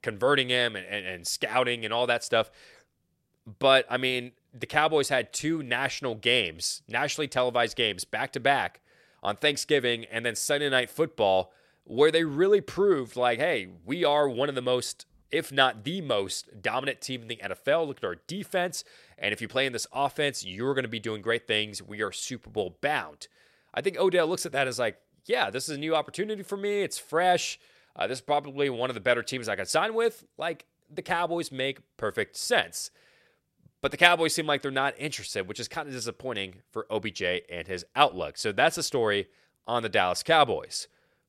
converting him and, and and scouting and all that stuff. But I mean, the Cowboys had two national games, nationally televised games, back to back on Thanksgiving and then Sunday night football, where they really proved like, hey, we are one of the most, if not the most, dominant team in the NFL. Look at our defense. And if you play in this offense, you're gonna be doing great things. We are Super Bowl bound. I think Odell looks at that as like, yeah this is a new opportunity for me it's fresh uh, this is probably one of the better teams i could sign with like the cowboys make perfect sense but the cowboys seem like they're not interested which is kind of disappointing for obj and his outlook so that's the story on the dallas cowboys